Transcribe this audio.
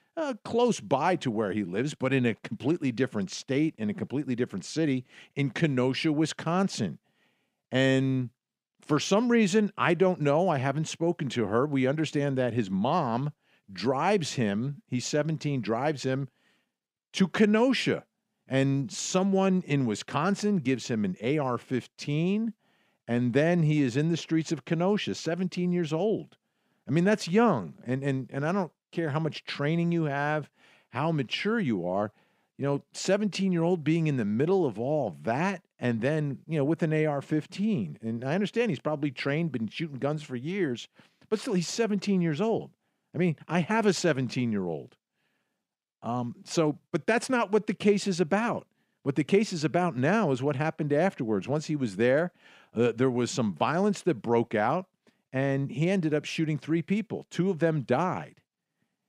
uh, close by to where he lives but in a completely different state in a completely different city in kenosha wisconsin and for some reason, I don't know, I haven't spoken to her. We understand that his mom drives him, he's seventeen, drives him to Kenosha. And someone in Wisconsin gives him an AR fifteen and then he is in the streets of Kenosha, seventeen years old. I mean, that's young. And and, and I don't care how much training you have, how mature you are, you know, seventeen year old being in the middle of all of that. And then, you know, with an AR 15. And I understand he's probably trained, been shooting guns for years, but still, he's 17 years old. I mean, I have a 17 year old. Um, so, but that's not what the case is about. What the case is about now is what happened afterwards. Once he was there, uh, there was some violence that broke out, and he ended up shooting three people. Two of them died.